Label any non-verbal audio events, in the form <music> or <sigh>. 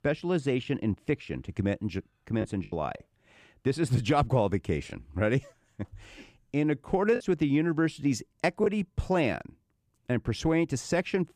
in fiction to commit in ju- commence in July. This is the job qualification. Ready? <laughs> In accordance with the university's equity plan and pursuant to Section